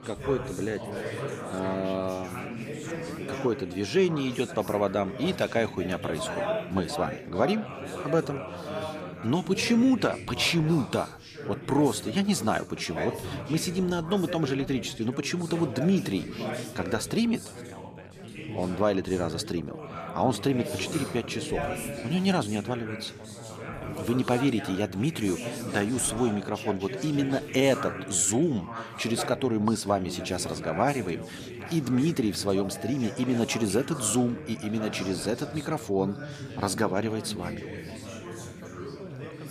какое-то, блядь, э, какое-то движение идет по проводам, и такая хуйня происходит. Мы с вами говорим об этом, но почему-то, почему-то, вот просто, я не знаю почему, вот мы сидим на одном и том же электричестве, но почему-то вот Дмитрий, когда стримит, он два или три раза стримил, а он стримит по 4-5 часов, у него ни разу не отваливается. Вы не поверите, я Дмитрию даю свой микрофон. Вот именно этот зум, через который мы с вами сейчас разговариваем, и Дмитрий в своем стриме именно через этот зум и именно через этот микрофон разговаривает с вами.